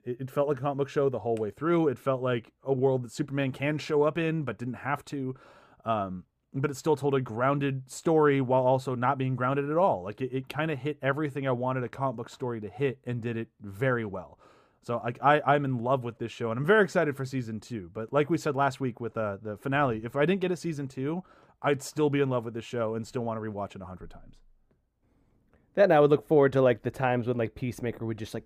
it, it felt like a comic book show the whole way through it felt like a world that superman can show up in but didn't have to um but it still told a grounded story while also not being grounded at all. Like, it, it kind of hit everything I wanted a comic book story to hit and did it very well. So, I, I, I'm i in love with this show and I'm very excited for season two. But, like we said last week with uh, the finale, if I didn't get a season two, I'd still be in love with the show and still want to rewatch it a 100 times. That and I would look forward to like the times when like Peacemaker would just